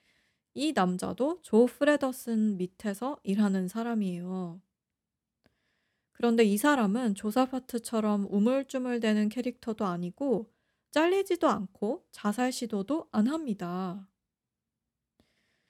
이 남자도 조 프레더슨 밑에서 일하는 사람이에요. 그런데 이 사람은 조사파트처럼 우물쭈물대는 캐릭터도 아니고, 잘리지도 않고 자살 시도도 안 합니다.